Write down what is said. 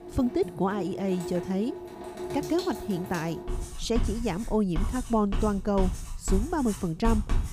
Phân tích của IEA cho thấy, các kế hoạch hiện tại sẽ chỉ giảm ô nhiễm carbon toàn cầu xuống